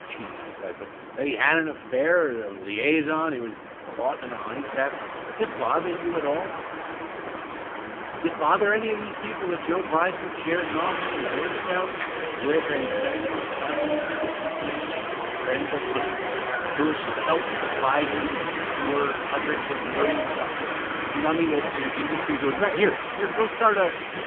cheating on his wife, but that he had an affair of liaison. He was caught in a honey trap. Does it bother you at all? Does it bother any of these people that Joe Biden shared an office in Georgetown with a Chinese communist businessman? Friend of hunters who helped Biden secure hundreds of millions of dollars, money that in industry to invest. Here, here, go start a.